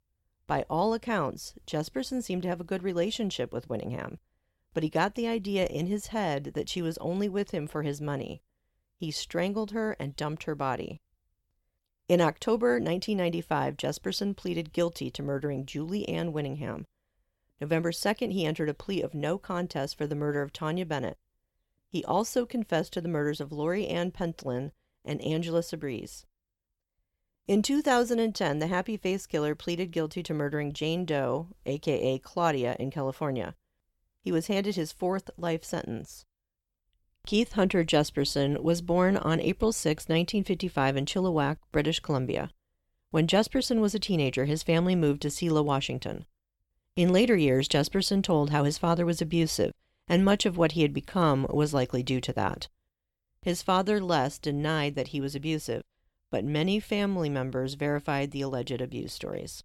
By all accounts, Jesperson seemed to have a good relationship with Winningham. But he got the idea in his head that she was only with him for his money. He strangled her and dumped her body. In October 1995, Jesperson pleaded guilty to murdering Julie Ann Winningham. November 2nd, he entered a plea of no contest for the murder of Tanya Bennett. He also confessed to the murders of Laurie Ann Pentland and Angela Sabriès. In 2010, the Happy Face Killer pleaded guilty to murdering Jane Doe, A.K.A. Claudia, in California. He was handed his fourth life sentence. Keith Hunter Jesperson was born on April 6, 1955 in Chilliwack, British Columbia. When Jesperson was a teenager, his family moved to Sela, Washington. In later years, Jesperson told how his father was abusive, and much of what he had become was likely due to that. His father less denied that he was abusive, but many family members verified the alleged abuse stories.